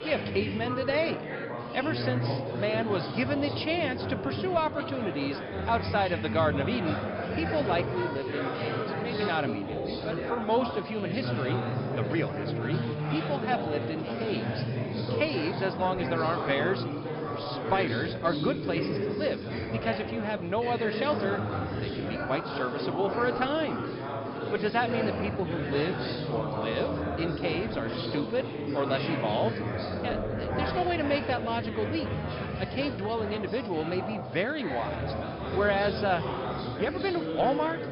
we have cavemen today ever since man was given the chance to pursue opportunities outside of the garden of eden. People likely lived in caves. Maybe not immediately, but for most of human history, the real history, people have lived in caves. Caves, as long as there aren't bears or spiders, are good places to live, because if you have no other shelter, they can be quite serviceable for a time. But does that mean that people who lived or live in caves are stupid or less evolved? Yeah, there's no way to make that logical leap. A cave dwelling individual may be very wise, whereas, uh, you ever been to Walmart?